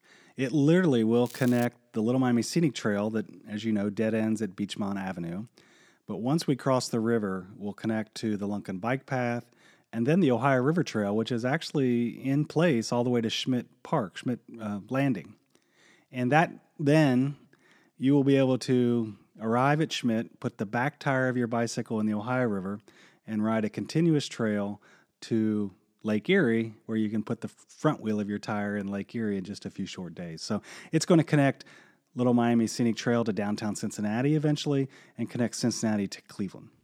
It literally will connect the Little Miami Scenic Trail that, as you know, dead ends at Beachmont Avenue. But once we cross the river, we'll connect to the Lunkin Bike Path, and then the Ohio River Trail, which is actually in place all the way to Schmidt Park, Schmidt uh, Landing. And that then, you will be able to Arrive at Schmidt, put the back tire of your bicycle in the Ohio River, and ride a continuous trail to Lake Erie, where you can put the front wheel of your tire in Lake Erie in just a few short days. So it's going to connect Little Miami Scenic Trail to downtown Cincinnati eventually, and connect Cincinnati to Cleveland.